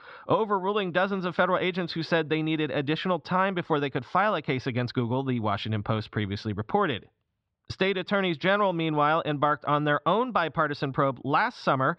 overruling dozens of federal agents who said they needed additional time before they could file a case against Google, The Washington Post previously reported. State attorneys general, meanwhile, embarked on their own bipartisan probe last summer,